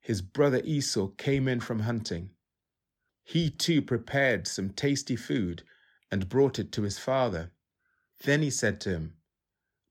his brother Esau came in from hunting. He too prepared some tasty food and brought it to his father. Then he said to him,